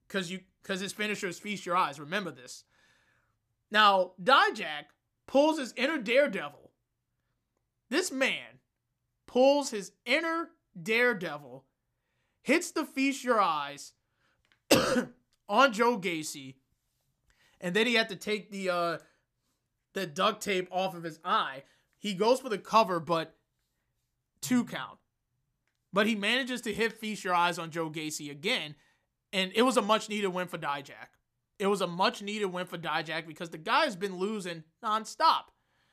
Cause you cause his finishers feast your eyes. Remember this. Now, Dijack pulls his inner daredevil. This man. Pulls his inner daredevil, hits the feast your eyes on Joe Gacy, and then he had to take the uh, the duct tape off of his eye. He goes for the cover, but two count. But he manages to hit feast your eyes on Joe Gacy again. And it was a much needed win for Dijack. It was a much needed win for Dijack because the guy's been losing non-stop.